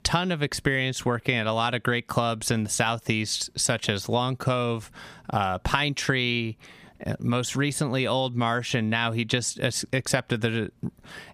ton of experience working at a lot of great clubs in the southeast, such as Long Cove, uh, Pine Tree, most recently Old Marsh, and now he just accepted the